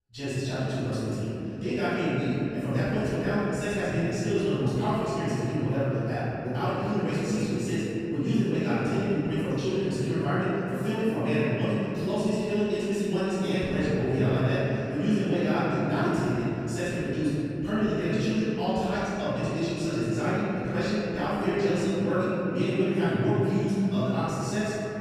Genesis chapter 2 verse 18. Then God created Eve, and from that point till now, sex has been and still is one of the most powerful experiences a human will ever have. Without it, the human race would cease to exist. When used in the way God intended, it will bring forth children in a secure environment, fulfillment for a man and a woman, closeness, healing, intimacy, oneness, and pleasure. Oh, yeah, I like that. when used in the way God did not intend it, sex can produce permanently damaged children, all types of mental issues such as anxiety, depression, doubt, fear, jealousy, worry, men and women having warped views of the opposite sex.